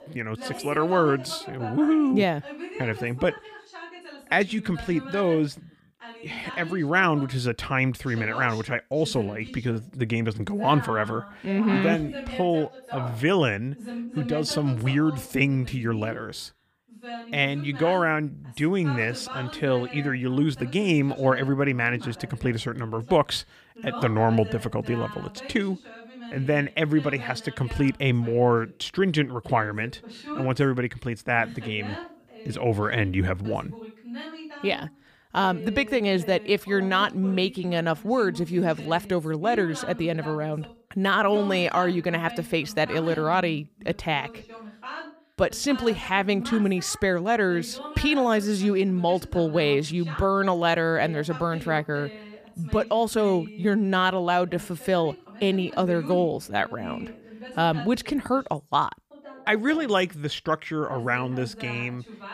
you know, six-letter words." You know, Woo. Yeah. Kind of thing. But as you complete those Every round, which is a timed three minute round, which I also like because the game doesn't go on forever, mm-hmm. you then pull a villain who does some weird thing to your letters. And you go around doing this until either you lose the game or everybody manages to complete a certain number of books at the normal difficulty level. It's two. And then everybody has to complete a more stringent requirement. And once everybody completes that, the game is over and you have won. Yeah. Um, the big thing is that if you're not making enough words, if you have leftover letters at the end of a round, not only are you going to have to face that illiterati attack, but simply having too many spare letters penalizes you in multiple ways. You burn a letter and there's a burn tracker, but also you're not allowed to fulfill any other goals that round, um, which can hurt a lot. I really like the structure around this game.